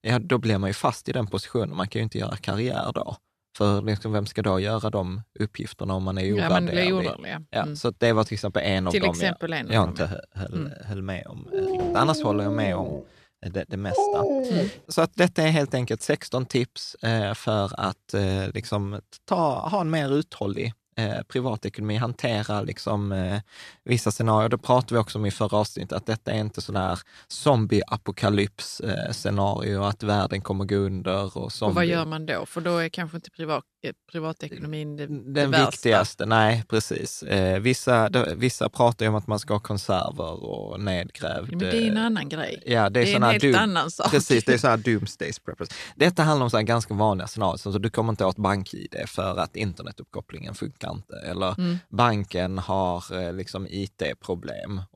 ja, då blir man ju fast i den positionen. Man kan ju inte göra karriär då. För liksom, vem ska då göra de uppgifterna om man är ovärderlig? Ja, man blir mm. ja, så det var till exempel en av de jag, jag, jag inte med. Höll, höll med om. Riktigt. Annars håller jag med om det, det mesta. Mm. Så att detta är helt enkelt 16 tips eh, för att eh, liksom, ta, ha en mer uthållig Äh, privatekonomi hantera liksom, äh, vissa scenarier. Då pratar vi också om i förra avsnittet att detta är inte sådana här zombie apokalyps och äh, att världen kommer gå under. Och, och vad gör man då? För då är kanske inte privat, äh, privatekonomin det, den, den det värsta. Den viktigaste, nej precis. Äh, vissa, då, vissa pratar ju om att man ska ha konserver och nedgrävd. Ja, men det är en annan äh, grej. Ja, det är, det är en helt do- annan sak. Precis, det är så här doomsdays. Purpose. Detta handlar om sådana här ganska vanliga scenarier. Så du kommer inte att ha ett bank-id för att internetuppkopplingen funkar. Inte, eller mm. banken har liksom, IT-problem